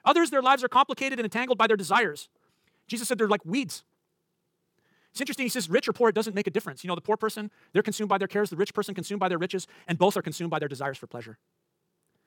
others their lives are complicated and entangled by their desires jesus said they're like weeds it's interesting he says rich or poor it doesn't make a difference you know the poor person they're consumed by their cares the rich person consumed by their riches and both are consumed by their desires for pleasure